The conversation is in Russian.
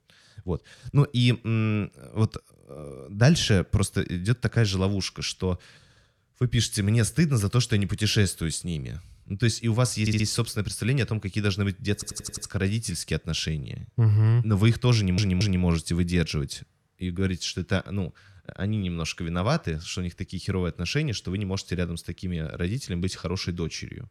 Вот. Ну и... М- вот дальше просто идет такая же ловушка, что вы пишете мне стыдно за то, что я не путешествую с ними. Ну, то есть и у вас есть собственное представление о том, какие должны быть детско-родительские отношения, угу. но вы их тоже не можете выдерживать и говорите, что это ну они немножко виноваты, что у них такие херовые отношения, что вы не можете рядом с такими родителями быть хорошей дочерью.